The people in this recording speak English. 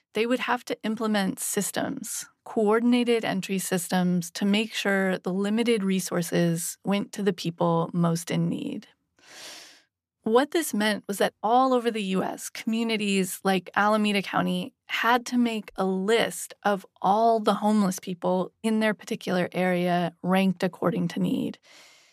they would have to implement systems, coordinated entry systems, to make sure the limited resources went to the people most in need. What this meant was that all over the US, communities like Alameda County had to make a list of all the homeless people in their particular area ranked according to need,